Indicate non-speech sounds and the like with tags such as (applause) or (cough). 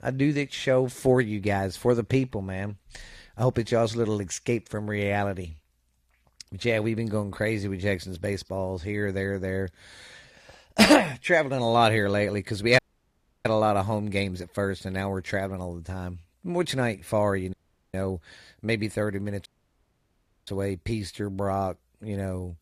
I do this show for you guys, for the people, man. I hope it's y'all's little escape from reality. But yeah, we've been going crazy with Jackson's baseballs here, there, there. (coughs) traveling a lot here lately because we had a lot of home games at first, and now we're traveling all the time, Which night far, you know. Maybe 30 minutes away. Peaster, Brock, you know,